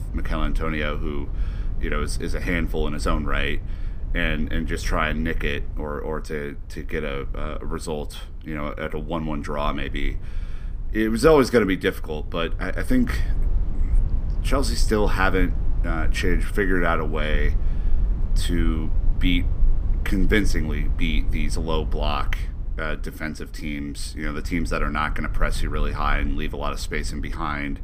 Mikel Antonio, who you know is, is a handful in his own right, and and just try and nick it or or to to get a, a result, you know, at a one one draw, maybe it was always going to be difficult, but I, I think. Chelsea still haven't uh, figured out a way to beat convincingly beat these low block uh, defensive teams. You know the teams that are not going to press you really high and leave a lot of space in behind,